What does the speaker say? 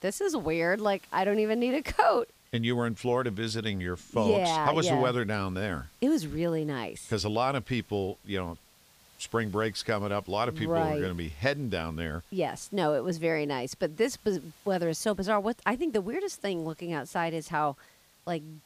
this is weird. Like, I don't even need a coat. And you were in Florida visiting your folks. Yeah, How was yeah. the weather down there? It was really nice. Because a lot of people, you know, Spring breaks coming up. A lot of people are right. going to be heading down there. Yes. No, it was very nice. But this was, weather is so bizarre. What I think the weirdest thing looking outside is how like